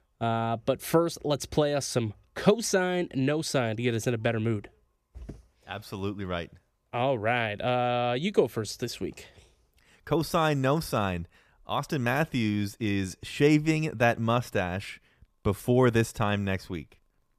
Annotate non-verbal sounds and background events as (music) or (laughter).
uh, but first let's play us some cosign no sign to get us in a better mood absolutely right all right uh, you go first this week cosign no sign austin matthews is shaving that mustache before this time next week (laughs)